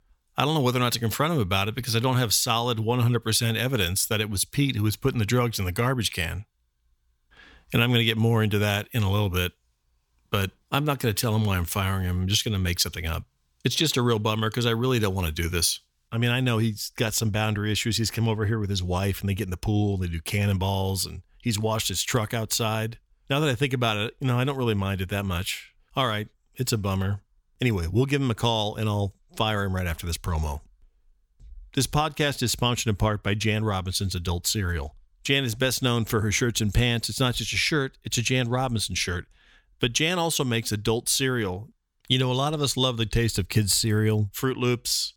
I don't know whether or not to confront him about it because I don't have solid one hundred percent evidence that it was Pete who was putting the drugs in the garbage can. And I'm gonna get more into that in a little bit. But I'm not going to tell him why I'm firing him. I'm just going to make something up. It's just a real bummer because I really don't want to do this. I mean, I know he's got some boundary issues. He's come over here with his wife and they get in the pool and they do cannonballs and he's washed his truck outside. Now that I think about it, you know, I don't really mind it that much. All right, it's a bummer. Anyway, we'll give him a call and I'll fire him right after this promo. This podcast is sponsored in part by Jan Robinson's Adult Serial. Jan is best known for her shirts and pants. It's not just a shirt, it's a Jan Robinson shirt. But Jan also makes adult cereal. You know, a lot of us love the taste of kids' cereal, Fruit Loops.